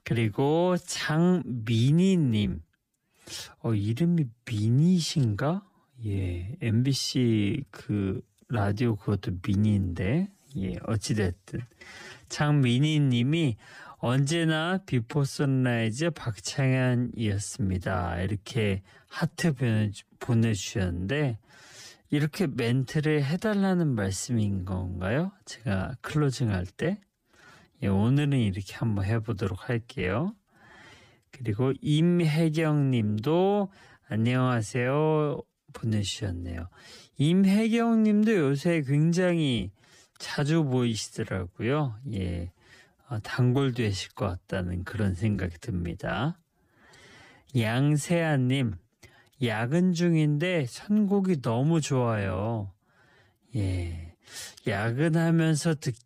그리고 장민희님. 어, 이름이 미니신가? 예, MBC 그, 라디오 그것도 미니인데. 예, 어찌됐든. 장민희님이 언제나 비포선라이즈 박창현이었습니다. 이렇게 하트 보내주셨는데, 이렇게 멘트를 해달라는 말씀인 건가요? 제가 클로징할 때. 예, 오늘은 이렇게 한번 해보도록 할게요. 그리고 임혜경님도 안녕하세요. 보내주셨네요. 임혜경님도 요새 굉장히 자주 보이시더라고요. 예, 단골되실 것 같다는 그런 생각 이 듭니다. 양세한님 야근 중인데 선곡이 너무 좋아요. 예, 야근하면서